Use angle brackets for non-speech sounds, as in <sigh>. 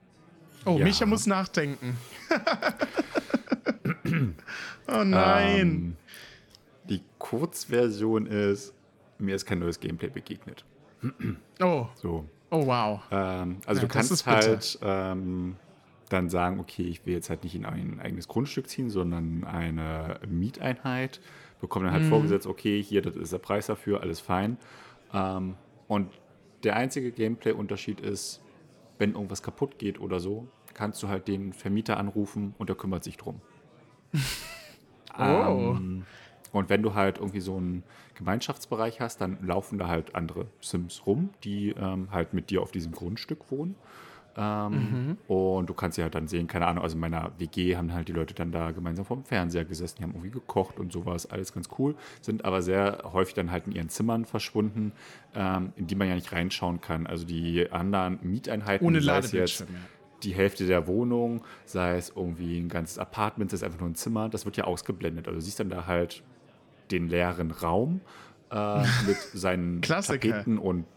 ja. Oh, Micha muss nachdenken. <lacht> <lacht> oh nein. Um, die Kurzversion ist mir ist kein neues Gameplay begegnet. Oh. So. Oh, wow. Ähm, also, ja, du kannst halt ähm, dann sagen: Okay, ich will jetzt halt nicht in ein eigenes Grundstück ziehen, sondern eine Mieteinheit. Bekomme dann halt mhm. vorgesetzt: Okay, hier, das ist der Preis dafür, alles fein. Ähm, und der einzige Gameplay-Unterschied ist, wenn irgendwas kaputt geht oder so, kannst du halt den Vermieter anrufen und er kümmert sich drum. <laughs> oh. Ähm, und wenn du halt irgendwie so einen Gemeinschaftsbereich hast, dann laufen da halt andere Sims rum, die ähm, halt mit dir auf diesem Grundstück wohnen. Ähm, mhm. Und du kannst ja halt dann sehen. Keine Ahnung. Also in meiner WG haben halt die Leute dann da gemeinsam vor dem Fernseher gesessen. Die haben irgendwie gekocht und sowas. Alles ganz cool. Sind aber sehr häufig dann halt in ihren Zimmern verschwunden, ähm, in die man ja nicht reinschauen kann. Also die anderen Mieteinheiten, Ohne sei Ladebieter, jetzt ja. die Hälfte der Wohnung, sei es irgendwie ein ganzes Apartment, sei es einfach nur ein Zimmer, das wird ja ausgeblendet. Also du siehst dann da halt, den leeren Raum äh, mit seinen <laughs> Paketen und